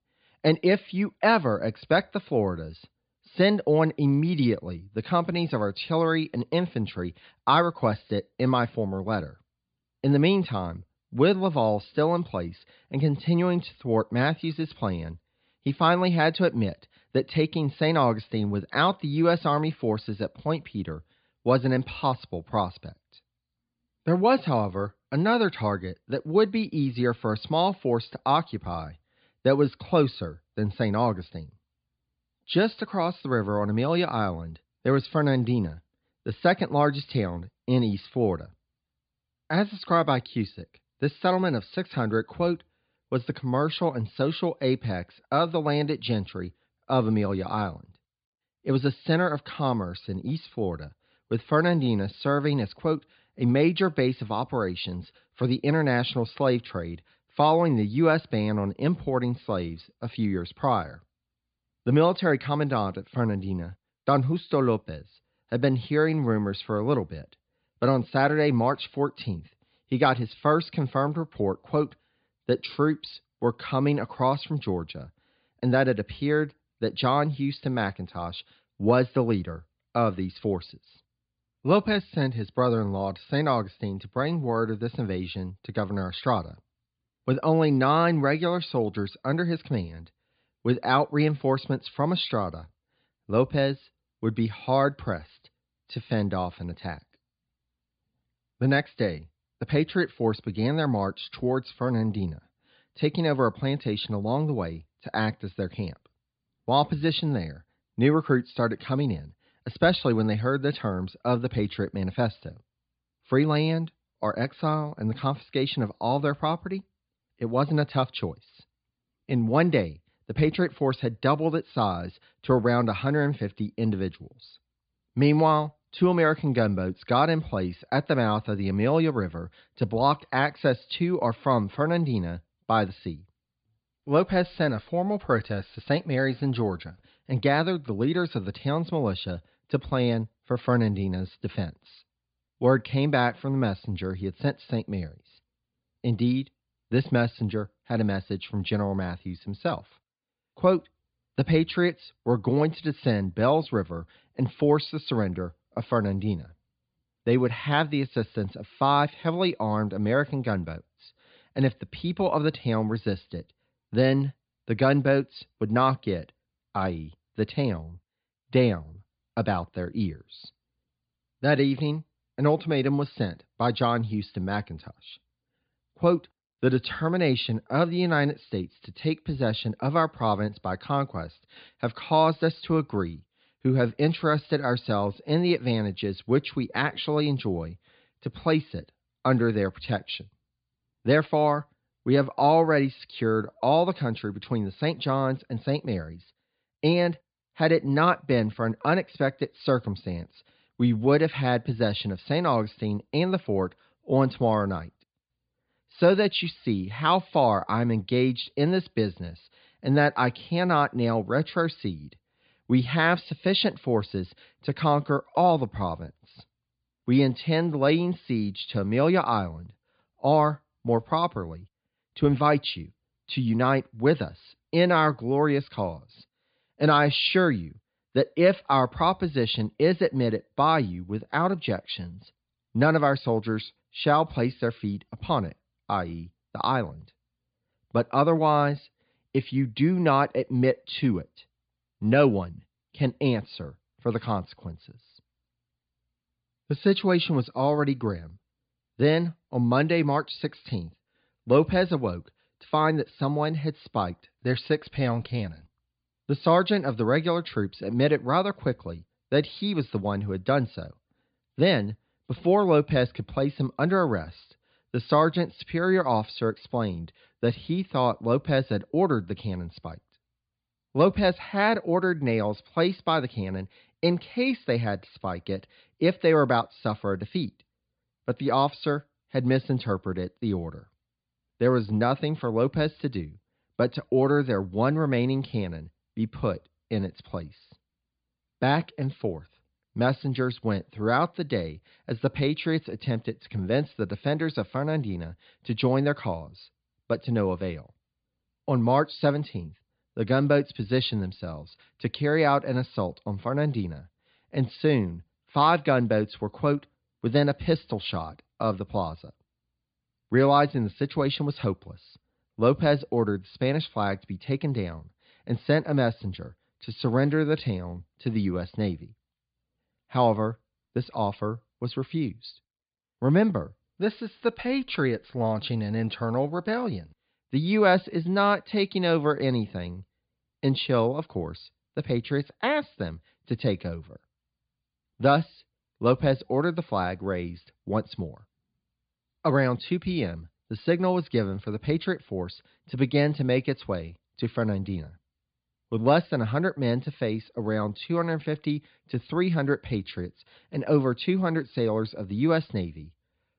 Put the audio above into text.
and if you ever expect the floridas send on immediately the companies of artillery and infantry i requested in my former letter. in the meantime with laval still in place and continuing to thwart matthews's plan he finally had to admit. That taking St. Augustine without the U.S. Army forces at Point Peter was an impossible prospect. There was, however, another target that would be easier for a small force to occupy that was closer than St. Augustine. Just across the river on Amelia Island, there was Fernandina, the second largest town in East Florida. As described by Cusick, this settlement of 600 quote, was the commercial and social apex of the landed gentry. Of Amelia Island. It was a center of commerce in East Florida, with Fernandina serving as quote, a major base of operations for the international slave trade following the U.S. ban on importing slaves a few years prior. The military commandant at Fernandina, Don Justo Lopez, had been hearing rumors for a little bit, but on Saturday, March 14th, he got his first confirmed report quote, that troops were coming across from Georgia and that it appeared that John Houston McIntosh was the leader of these forces. Lopez sent his brother in law to St. Augustine to bring word of this invasion to Governor Estrada. With only nine regular soldiers under his command, without reinforcements from Estrada, Lopez would be hard pressed to fend off an attack. The next day, the Patriot force began their march towards Fernandina, taking over a plantation along the way to act as their camp. While positioned there, new recruits started coming in, especially when they heard the terms of the Patriot Manifesto. Free land or exile and the confiscation of all their property? It wasn't a tough choice. In one day, the Patriot force had doubled its size to around 150 individuals. Meanwhile, two American gunboats got in place at the mouth of the Amelia River to block access to or from Fernandina by the sea. Lopez sent a formal protest to St. Mary's in Georgia and gathered the leaders of the town's militia to plan for Fernandina's defense. Word came back from the messenger he had sent to St. Mary's. Indeed, this messenger had a message from General Matthews himself Quote, The Patriots were going to descend Bell's River and force the surrender of Fernandina. They would have the assistance of five heavily armed American gunboats, and if the people of the town resisted, then the gunboats would knock it i e the town down about their ears. that evening an ultimatum was sent by john houston mcintosh quote the determination of the united states to take possession of our province by conquest have caused us to agree who have interested ourselves in the advantages which we actually enjoy to place it under their protection therefore. We have already secured all the country between the St. John's and St. Mary's, and had it not been for an unexpected circumstance, we would have had possession of St. Augustine and the fort on tomorrow night. So that you see how far I am engaged in this business, and that I cannot now retrocede, we have sufficient forces to conquer all the province. We intend laying siege to Amelia Island, or, more properly, to invite you to unite with us in our glorious cause. And I assure you that if our proposition is admitted by you without objections, none of our soldiers shall place their feet upon it, i.e., the island. But otherwise, if you do not admit to it, no one can answer for the consequences. The situation was already grim. Then, on Monday, March 16th, Lopez awoke to find that someone had spiked their six pound cannon. The sergeant of the regular troops admitted rather quickly that he was the one who had done so. Then, before Lopez could place him under arrest, the sergeant's superior officer explained that he thought Lopez had ordered the cannon spiked. Lopez had ordered nails placed by the cannon in case they had to spike it if they were about to suffer a defeat, but the officer had misinterpreted the order there was nothing for lopez to do but to order their one remaining cannon be put in its place. back and forth messengers went throughout the day as the patriots attempted to convince the defenders of fernandina to join their cause but to no avail on march seventeenth the gunboats positioned themselves to carry out an assault on fernandina and soon five gunboats were quote within a pistol shot of the plaza. Realizing the situation was hopeless, Lopez ordered the Spanish flag to be taken down and sent a messenger to surrender the town to the U.S. Navy. However, this offer was refused. Remember, this is the Patriots launching an internal rebellion. The U.S. is not taking over anything until, of course, the Patriots ask them to take over. Thus, Lopez ordered the flag raised once more. Around 2 p.m., the signal was given for the Patriot force to begin to make its way to Fernandina. With less than 100 men to face around 250 to 300 Patriots and over 200 sailors of the U.S. Navy,